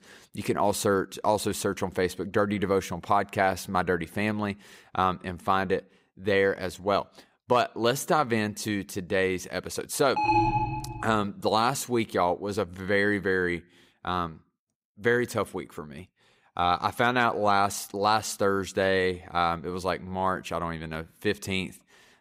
You can also also search on Facebook, Dirty Devotional Podcast, My Dirty Family, um, and find it. There, as well, but let's dive into today's episode. So um the last week y'all was a very, very um, very tough week for me. Uh, I found out last last Thursday, um, it was like March, I don't even know fifteenth